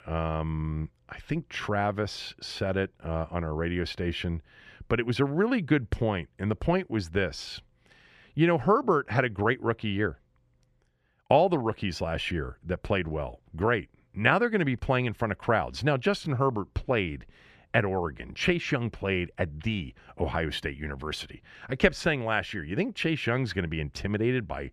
um, i think travis said it uh, on our radio station but it was a really good point and the point was this you know herbert had a great rookie year all the rookies last year that played well great now they're going to be playing in front of crowds. Now, Justin Herbert played at Oregon. Chase Young played at the Ohio State University. I kept saying last year, you think Chase Young's going to be intimidated by